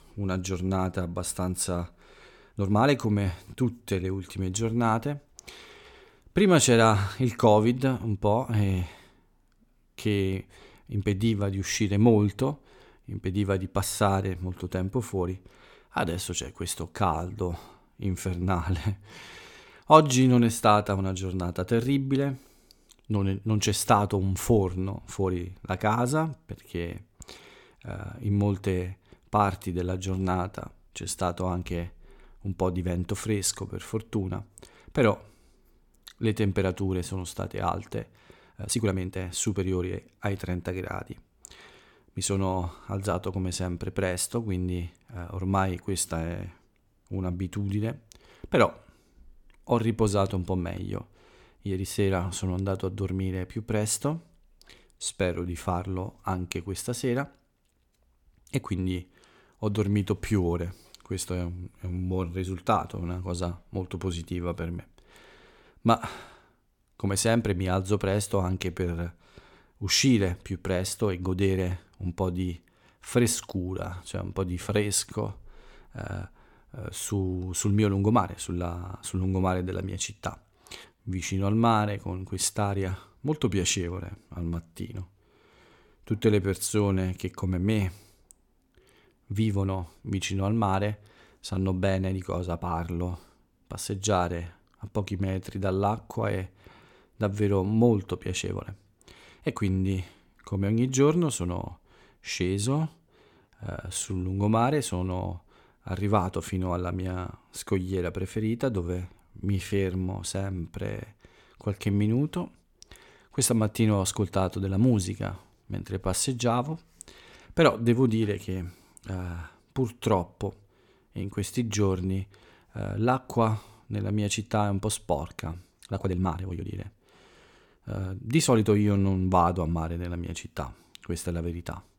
una giornata abbastanza normale come tutte le ultime giornate. Prima c'era il Covid un po' che impediva di uscire molto, impediva di passare molto tempo fuori, adesso c'è questo caldo infernale oggi non è stata una giornata terribile non, è, non c'è stato un forno fuori la casa perché eh, in molte parti della giornata c'è stato anche un po di vento fresco per fortuna però le temperature sono state alte eh, sicuramente superiori ai 30 gradi mi sono alzato come sempre presto quindi eh, ormai questa è un'abitudine però ho riposato un po' meglio ieri sera sono andato a dormire più presto spero di farlo anche questa sera e quindi ho dormito più ore questo è un, è un buon risultato una cosa molto positiva per me ma come sempre mi alzo presto anche per uscire più presto e godere un po di frescura cioè un po di fresco eh, su, sul mio lungomare, sulla, sul lungomare della mia città, vicino al mare, con quest'aria molto piacevole al mattino. Tutte le persone che come me vivono vicino al mare sanno bene di cosa parlo. Passeggiare a pochi metri dall'acqua è davvero molto piacevole. E quindi, come ogni giorno, sono sceso eh, sul lungomare, sono arrivato fino alla mia scogliera preferita dove mi fermo sempre qualche minuto questa mattina ho ascoltato della musica mentre passeggiavo però devo dire che eh, purtroppo in questi giorni eh, l'acqua nella mia città è un po' sporca l'acqua del mare voglio dire eh, di solito io non vado a mare nella mia città questa è la verità